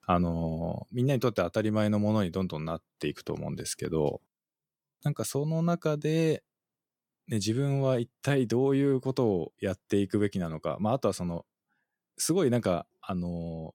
あの、みんなにとって当たり前のものにどんどんなっていくと思うんですけど、なんかその中で、自分は一体どういうことをやっていくべきなのか。ま、あとはその、すごいなんか、あの、